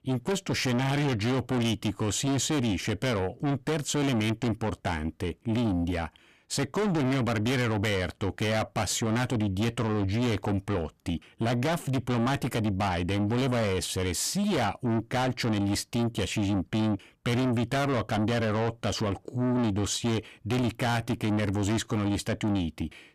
In questo scenario geopolitico si inserisce però un terzo elemento importante, l'India. Secondo il mio barbiere Roberto, che è appassionato di dietrologie e complotti, la gaff diplomatica di Biden voleva essere sia un calcio negli stinti a Xi Jinping per invitarlo a cambiare rotta su alcuni dossier delicati che innervosiscono gli Stati Uniti,